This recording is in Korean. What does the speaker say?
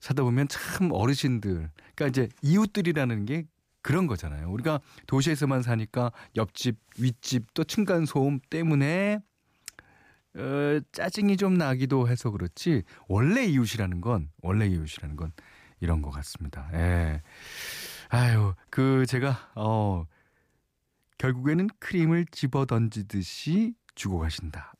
사다 예, 보면 참 어르신들, 그러니까 이제 이웃들이라는 게 그런 거잖아요. 우리가 도시에서만 사니까, 옆집, 윗집, 또 층간소음 때문에, 짜증이 좀 나기도 해서 그렇지, 원래 이웃이라는 건, 원래 이웃이라는 건 이런 것 같습니다. 예. 아유, 그, 제가, 어, 결국에는 크림을 집어 던지듯이, 주고 가신다